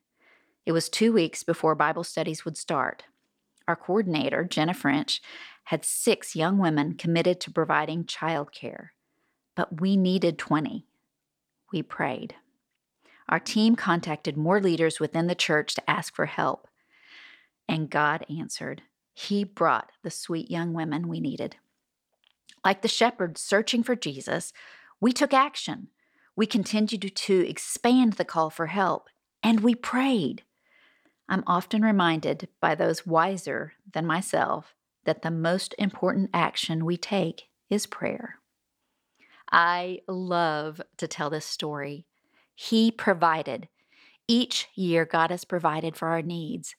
It was two weeks before Bible studies would start. Our coordinator, Jenna French, had six young women committed to providing childcare, but we needed 20. We prayed. Our team contacted more leaders within the church to ask for help, and God answered. He brought the sweet young women we needed. Like the shepherds searching for Jesus, we took action. We continued to expand the call for help and we prayed. I'm often reminded by those wiser than myself that the most important action we take is prayer. I love to tell this story. He provided. Each year, God has provided for our needs.